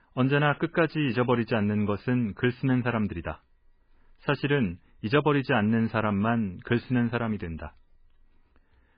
언제나 끝까지 잊어버리지 않는 것은 글 쓰는 사람들이다. 사실은 잊어버리지 않는 사람만 글 쓰는 사람이 된다.